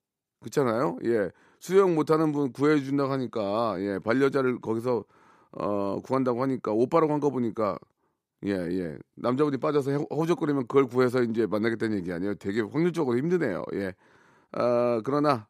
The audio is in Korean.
그잖아요예 수영 못하는 분 구해준다고 하니까 예 반려자를 거기서 어, 구한다고 하니까 오빠로고한거 보니까 예예 예. 남자분이 빠져서 허허적거리면 그걸 구해서 이제 만나겠다는 얘기 아니에요 되게 확률적으로 힘드네요 예아 어, 그러나